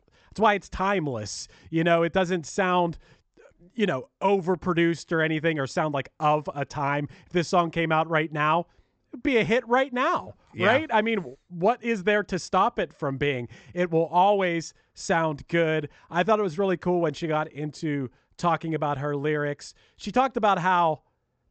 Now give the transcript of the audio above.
why it's timeless. You know, it doesn't sound, you know, overproduced or anything, or sound like of a time. If this song came out right now. Be a hit right now, yeah. right? I mean, what is there to stop it from being? It will always sound good. I thought it was really cool when she got into talking about her lyrics. She talked about how